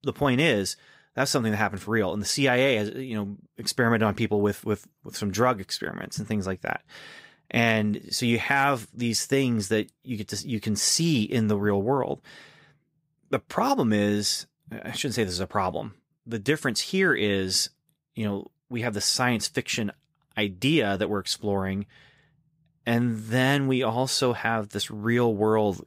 the point is, that's something that happened for real and the CIA has you know experimented on people with with with some drug experiments and things like that and so you have these things that you get to you can see in the real world the problem is I shouldn't say this is a problem the difference here is you know we have the science fiction idea that we're exploring and then we also have this real world